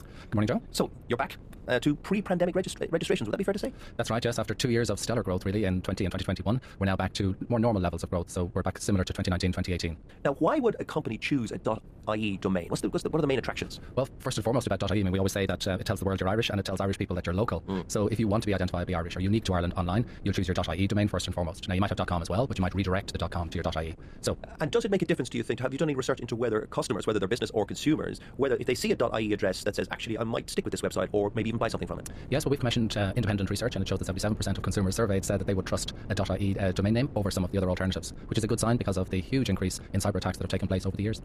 Good morning, Joe. So you're back. Uh, to pre-pandemic registra- registrations would that be fair to say that's right yes after two years of stellar growth really in 20 and 2021 we're now back to more normal levels of growth so we're back similar to 2019 2018 now why would a company choose a dot IE domain. What's the, what's the what are the main attractions? Well, first and foremost about .ie, I mean, we always say that uh, it tells the world you're Irish and it tells Irish people that you're local. Mm. So, if you want to be identifiably Irish or unique to Ireland online, you'll choose your .ie domain first and foremost. Now, you might have .com as well, but you might redirect the .com to your .ie. So, and does it make a difference? Do you think to have you done any research into whether customers, whether they're business or consumers, whether if they see a .ie address that says actually I might stick with this website or maybe even buy something from it? Yes, well, we've commissioned uh, independent research and it shows that seventy seven percent of consumers surveyed said that they would trust a .ie uh, domain name over some of the other alternatives which is a good sign because of the huge increase in cyber attacks that have taken place over the years.